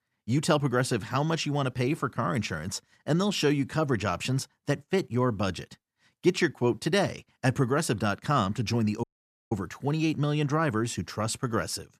You tell Progressive how much you want to pay for car insurance, and they'll show you coverage options that fit your budget. Get your quote today at progressive.com to join the over 28 million drivers who trust Progressive.